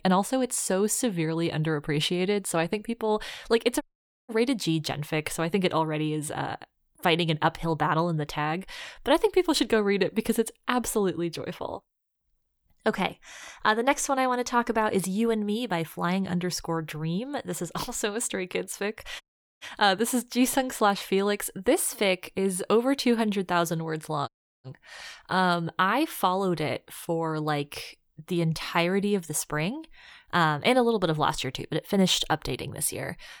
and also it's so severely underappreciated so i think people like it's a rated g genfic so i think it already is uh fighting an uphill battle in the tag but i think people should go read it because it's absolutely joyful okay uh, the next one i want to talk about is you and me by flying underscore dream this is also a stray kids fic uh, this is g sung slash felix this fic is over 200 000 words long um i followed it for like the entirety of the spring um, and a little bit of last year, too, but it finished updating this year.